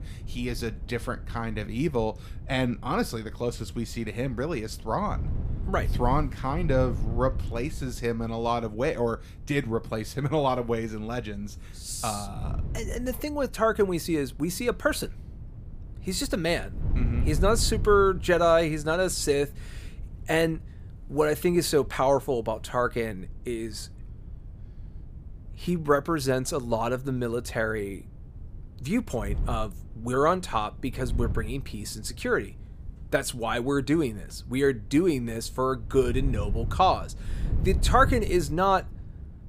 He is a different kind of evil. And honestly, the closest we see to him really is Thrawn. Right, Thrawn kind of replaces him in a lot of ways, or did replace him in a lot of ways in Legends. So, uh, and, and the thing with Tarkin, we see is we see a person. He's just a man. Mm-hmm. He's not a super Jedi. He's not a Sith. And what I think is so powerful about Tarkin is he represents a lot of the military viewpoint of we're on top because we're bringing peace and security. That's why we're doing this. We are doing this for a good and noble cause. The Tarkin is not,